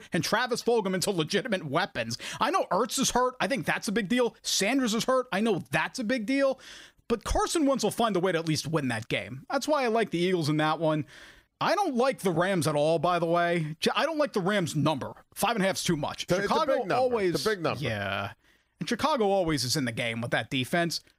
and Travis Fulgham into legitimate weapons. I know Ertz is hurt. I think that's a big deal. Sanders is hurt. I know that's a big deal, but Carson Wentz will find a way to at least win that game. That's why I like the Eagles in that one. I don't like the Rams at all. By the way, I don't like the Rams' number. Five and a half is too much. It's Chicago a big number. always a big number. Yeah. Chicago always is in the game with that defense.